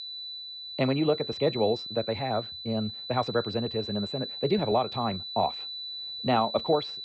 And when you look at the schedules that they have in the House of Representatives and in the Senate, they do have a lot of time off. Now, of course,